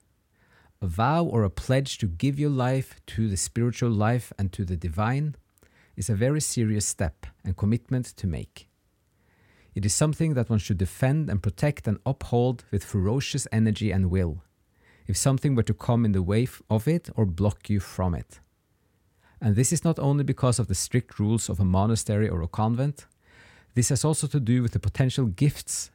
A vow or a pledge to give your life to the spiritual life and to the divine is a very serious step and commitment to make. It is something that one should defend and protect and uphold with ferocious energy and will, if something were to come in the way of it or block you from it. And this is not only because of the strict rules of a monastery or a convent, this has also to do with the potential gifts